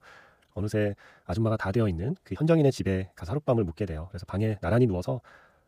어느새 아줌마가 다 되어 있는 그 현정인의 집에 가서 하룻밤을 묵게 돼요. 그래서 방에 나란히 누워서